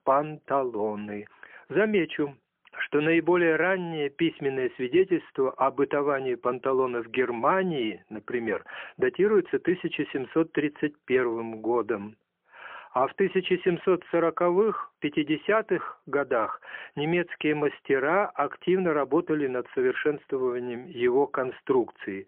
панталоны. Замечу, что наиболее раннее письменное свидетельство о бытовании панталонов в Германии, например, датируется 1731 годом. А в 1740-х, 50-х годах немецкие мастера активно работали над совершенствованием его конструкции.